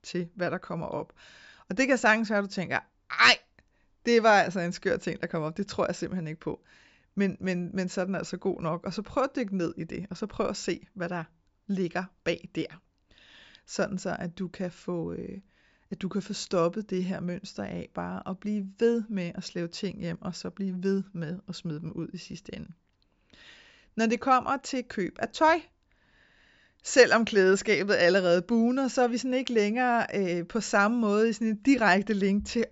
til, hvad der kommer op. Og det kan sagtens være, at du tænker, ej, det var altså en skør ting, der kom op, det tror jeg simpelthen ikke på. Men, men, men så er den altså god nok, og så prøv at dykke ned i det, og så prøv at se, hvad der ligger bag der. Sådan så at du, kan få, øh, at du kan få stoppet det her mønster af bare at blive ved med at slæve ting hjem og så blive ved med at smide dem ud i sidste ende. Når det kommer til køb af tøj, selvom klædeskabet allerede buner, så er vi sådan ikke længere øh, på samme måde i sådan en direkte link til